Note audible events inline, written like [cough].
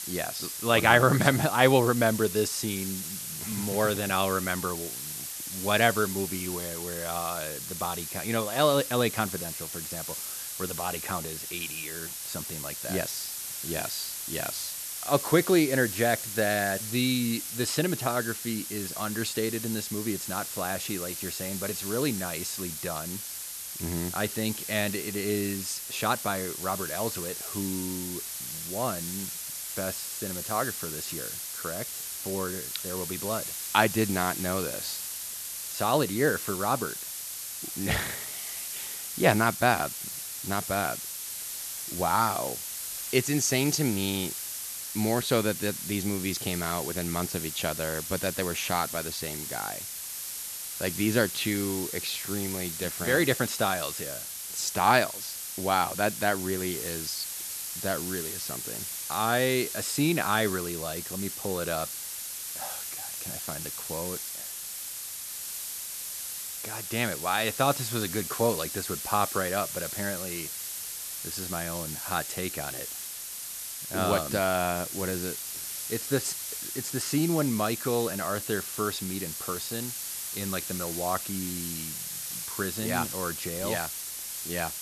Yes, like whatever. I remember, I will remember this scene more [laughs] than I'll remember whatever movie where where uh, the body count, you know, L A Confidential, for example, where the body count is eighty or something like that. Yes, yes, yes. I'll quickly interject that the the cinematography is understated in this movie. It's not flashy, like you're saying, but it's really nicely done, mm-hmm. I think. And it is shot by Robert Elswit, who won best cinematographer this year. Correct for "There Will Be Blood." I did not know this. Solid year for Robert. [laughs] [laughs] yeah, not bad. Not bad. Wow, it's insane to me more so that the, these movies came out within months of each other but that they were shot by the same guy. Like these are two extremely different very different styles, yeah. Styles. Wow, that that really is that really is something. I a scene I really like. Let me pull it up. Oh god, can I find the quote? God damn it. Why? Well, I thought this was a good quote. Like this would pop right up, but apparently this is my own hot take on it. Um, what uh, what is it? It's this. It's the scene when Michael and Arthur first meet in person in like the Milwaukee prison yeah. or jail. Yeah, yeah.